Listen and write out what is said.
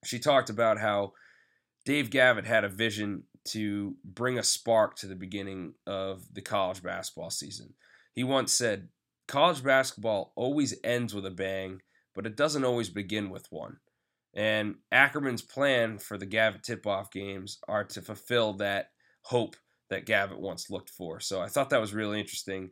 She talked about how Dave Gavitt had a vision to bring a spark to the beginning of the college basketball season. He once said, "College basketball always ends with a bang." But it doesn't always begin with one. And Ackerman's plan for the Gavitt tip off games are to fulfill that hope that Gavitt once looked for. So I thought that was really interesting.